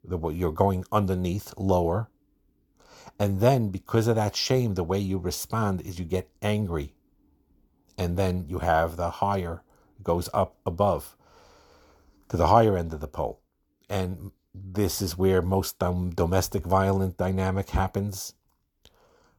you're going underneath lower and then because of that shame the way you respond is you get angry and then you have the higher goes up above to the higher end of the pole And this is where most um, domestic violent dynamic happens